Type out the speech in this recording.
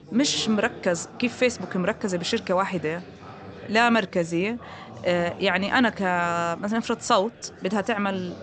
مش مركز كيف فيسبوك مركزة بشركة واحدة لا مركزي اه يعني أنا كمثلا افرض صوت بدها تعمل اه